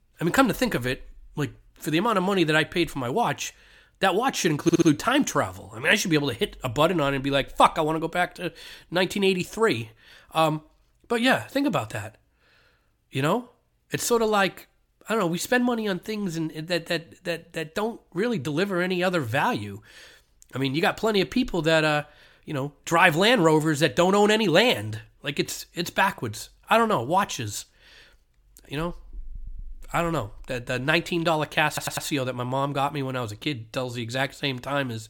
i mean come to think of it like for the amount of money that i paid for my watch that watch should include time travel i mean i should be able to hit a button on it and be like fuck i want to go back to 1983 um, but yeah think about that you know it's sort of like i don't know we spend money on things and that that that that don't really deliver any other value I mean, you got plenty of people that, uh, you know, drive Land Rovers that don't own any land. Like it's it's backwards. I don't know watches. You know, I don't know that the nineteen dollar Casio that my mom got me when I was a kid tells the exact same time as